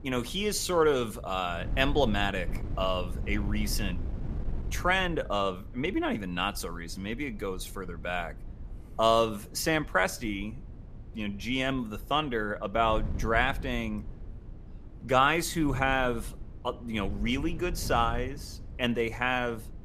you know he is sort of uh, emblematic of a recent trend of, maybe not even not so recent. maybe it goes further back of Sam Presti, you know, GM of the Thunder about drafting guys who have a, you know really good size and they have